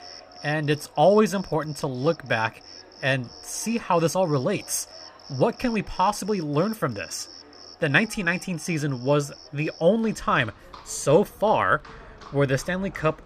And it's always important to look back and see how this all relates. What can we possibly learn from this? The 1919 season was the only time so far where the Stanley Cup